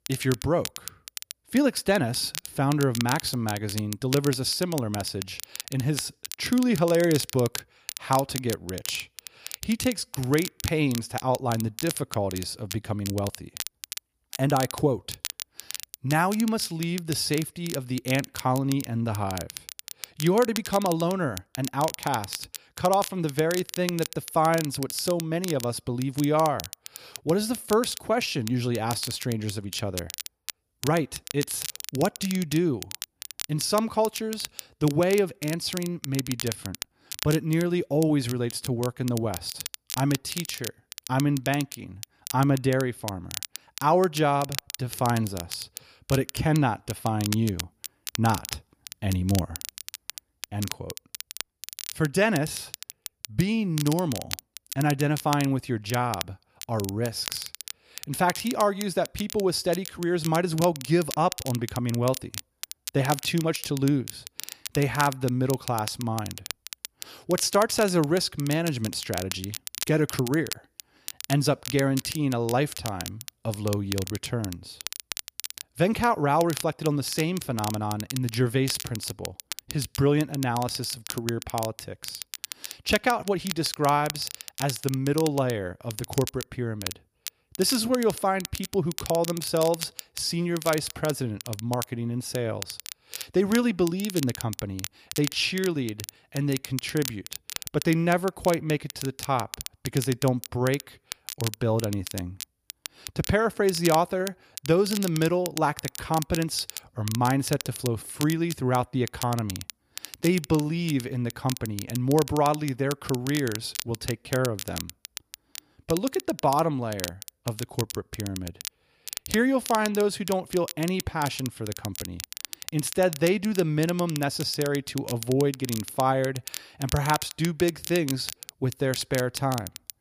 if you're broke. Felix Dennis, founder of Maxim magazine, delivers a similar message in his. Truly hilarious book, How to Get Rich. He takes great pains to outline the difficulties of becoming wealthy. And I quote Now you must leave the safety of the ant colony and the hive. You are to become a loner, an outcast, cut off from the very thing that defines what so many of us believe we are. What is the first question usually asked to strangers of each other? Right, it's what do you do? In some cultures, the way of answering may be different, but it nearly always relates to work in the West. I'm a teacher. I'm in banking. I'm a dairy farmer. Our job defines us, but it cannot define you. Not anymore. End quote. For Dennis, being normal and identifying with your job are risks. In fact, he argues that people with steady careers might as well give up on becoming wealthy. They have too much to lose. They have the middle class mind. What starts as a risk management strategy, get a career, ends up guaranteeing a lifetime of low yield returns. Venkat Rao reflected on the same phenomenon in the Gervais Principle, his brilliant analysis of career politics. Check out what he describes as the middle layer of the corporate pyramid. This is where you'll find people who call themselves Senior Vice President of Marketing and Sales. They really believe in the company. They cheerlead and they contribute, but they never quite make it to the top because they don't break or build anything. To paraphrase the author, those in the middle lack the competence or mindset to flow freely throughout the economy. They believe in the company and more broadly, their careers will take care of them. But look at the bottom layer of the corporate pyramid. Here you'll find those who don't feel any passion for the company. Instead they do the minimum necessary to avoid getting fired and perhaps do big things with their spare time.